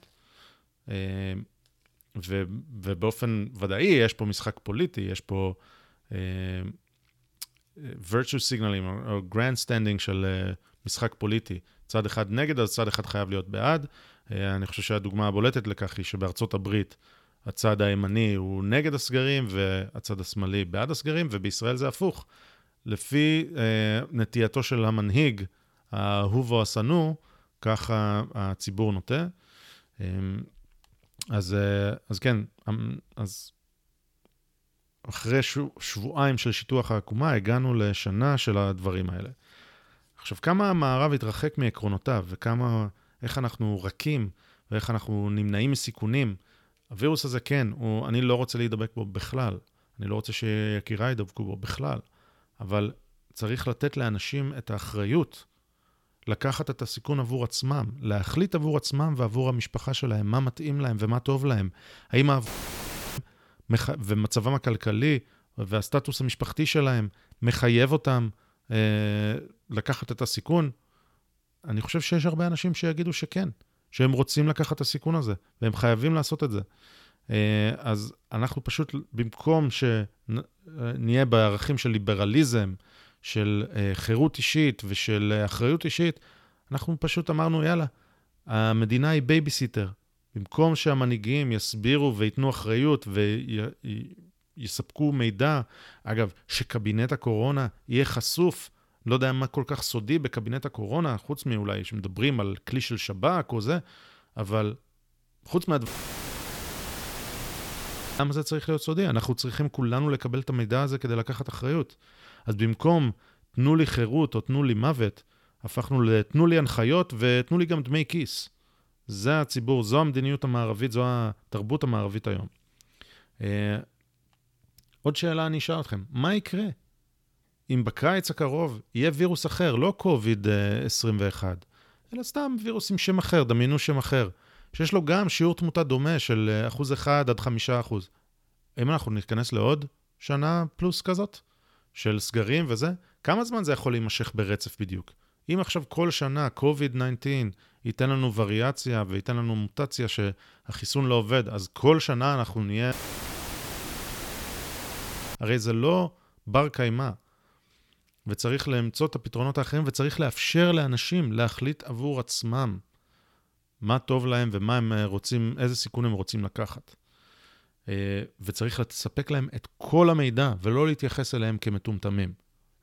ו- ובאופן ודאי, יש פה משחק פוליטי, יש פה uh, virtual signaling, או grand standing של uh, משחק פוליטי. צד אחד נגד, אז צד אחד חייב להיות בעד. Uh, אני חושב שהדוגמה הבולטת לכך היא שבארצות הברית, הצד הימני הוא נגד הסגרים, והצד השמאלי בעד הסגרים, ובישראל זה הפוך. לפי uh, נטייתו של המנהיג, האהוב או השנוא, ככה הציבור נוטה. Um, אז, אז כן, אז אחרי שבועיים של שיטוח העקומה, הגענו לשנה של הדברים האלה. עכשיו, כמה המערב התרחק מעקרונותיו, וכמה, איך אנחנו רכים, ואיך אנחנו נמנעים מסיכונים, הווירוס הזה כן, הוא, אני לא רוצה להידבק בו בכלל. אני לא רוצה שיקיריי ידבקו בו בכלל, אבל צריך לתת לאנשים את האחריות. לקחת את הסיכון עבור עצמם, להחליט עבור עצמם ועבור המשפחה שלהם, מה מתאים להם ומה טוב להם. האם העבודה ומצבם הכלכלי והסטטוס המשפחתי שלהם מחייב אותם אה, לקחת את הסיכון? אני חושב שיש הרבה אנשים שיגידו שכן, שהם רוצים לקחת את הסיכון הזה, והם חייבים לעשות את זה. אה, אז אנחנו פשוט, במקום שנהיה שנה, אה, בערכים של ליברליזם, של חירות אישית ושל אחריות אישית, אנחנו פשוט אמרנו, יאללה, המדינה היא בייביסיטר. במקום שהמנהיגים יסבירו וייתנו אחריות ויספקו מידע, אגב, שקבינט הקורונה יהיה חשוף, אני לא יודע מה כל כך סודי בקבינט הקורונה, חוץ מאולי שמדברים על כלי של שב"כ או זה, אבל חוץ מהדברים למה זה צריך להיות סודי? אנחנו צריכים כולנו לקבל את המידע הזה כדי לקחת אחריות. אז במקום תנו לי חירות או תנו לי מוות, הפכנו לתנו לי הנחיות ותנו לי גם דמי כיס. זה הציבור, זו המדיניות המערבית, זו התרבות המערבית היום. אה, עוד שאלה אני אשאל אתכם. מה יקרה אם בקיץ הקרוב יהיה וירוס אחר, לא COVID-21, אלא סתם וירוס עם שם אחר, דמיינו שם אחר, שיש לו גם שיעור תמותה דומה של אחוז אחד עד חמישה אחוז? האם אנחנו נתכנס לעוד שנה פלוס כזאת? של סגרים וזה, כמה זמן זה יכול להימשך ברצף בדיוק? אם עכשיו כל שנה COVID-19 ייתן לנו וריאציה וייתן לנו מוטציה שהחיסון לא עובד, אז כל שנה אנחנו נהיה, הרי זה לא בר קיימא, וצריך למצוא את הפתרונות האחרים, וצריך לאפשר לאנשים להחליט עבור עצמם מה טוב להם ואיזה סיכון הם רוצים לקחת. וצריך לספק להם את כל המידע ולא להתייחס אליהם כמטומטמים.